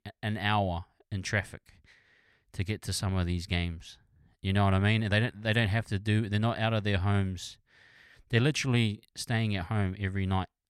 an hour in traffic. To get to some of these games, you know what I mean. They don't—they don't have to do. They're not out of their homes. They're literally staying at home every night,